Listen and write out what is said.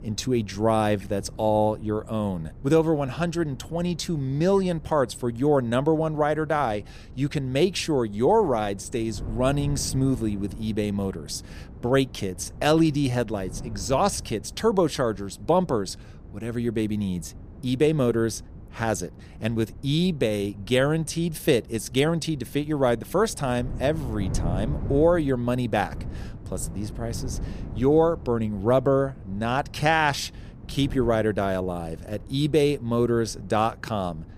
into a drive that's all your own. With over 122 million parts for your number one ride or die, you can make sure your ride stays running smoothly with eBay motors. Brake kits, LED headlights, exhaust kits, turbochargers, bumpers, whatever your baby needs, eBay motors, has it. And with eBay guaranteed fit, it's guaranteed to fit your ride the first time, every time, or your money back. Plus, at these prices, you're burning rubber, not cash. Keep your ride or die alive at ebaymotors.com.